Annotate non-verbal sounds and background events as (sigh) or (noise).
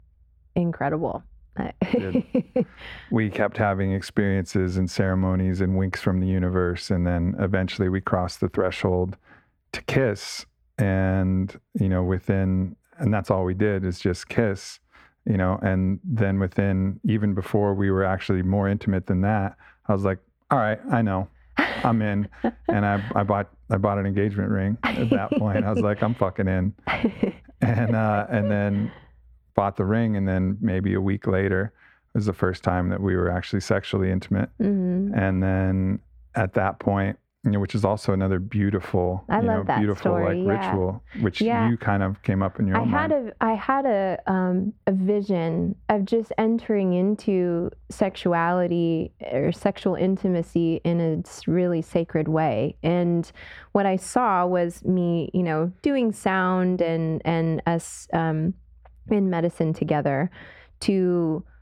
incredible. (laughs) we kept having experiences and ceremonies and winks from the universe, and then eventually we crossed the threshold to kiss. And you know, within and that's all we did is just kiss you know and then within even before we were actually more intimate than that i was like all right i know i'm in and i i bought i bought an engagement ring at that point i was like i'm fucking in and uh and then bought the ring and then maybe a week later it was the first time that we were actually sexually intimate mm-hmm. and then at that point you know, which is also another beautiful, I you know, love that beautiful story. like yeah. ritual which yeah. you kind of came up in your I own had mind. I had a I had a um, a vision of just entering into sexuality or sexual intimacy in a really sacred way. And what I saw was me, you know, doing sound and, and us um, in medicine together to